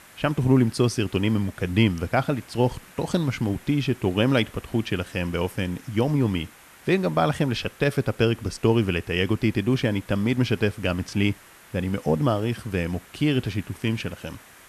שם תוכלו למצוא סרטונים ממוקדים, וככה לצרוך תוכן משמעותי שתורם להתפתחות שלכם באופן יומיומי. ואם גם בא לכם לשתף את הפרק בסטורי ולתייג אותי, תדעו שאני תמיד משתף גם אצלי. ואני מאוד מעריך ומוקיר את השיתופים שלכם.